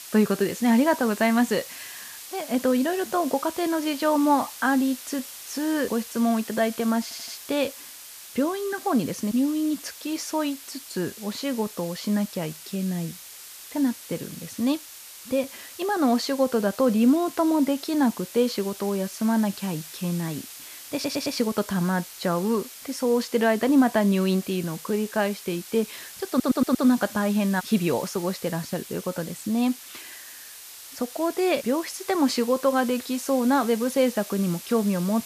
ということですね。ありがとうございます。で、えっと、いろいろとご家庭の事情もありつつ、ご質問をいただいてまして、病院の方にですね、入院に付き添いつつ、お仕事をしなきゃいけないってなってるんですね。で、今のお仕事だとリモートもできなくて仕事を休まなきゃいけない。で、仕事溜まっちゃう。で、そうしてる間にまた入院っていうのを繰り返していて、ちょっとなんか大変な日々を過ごしてらっしゃるということですね。そこで、病室でも仕事ができそうなウェブ制作にも興味を持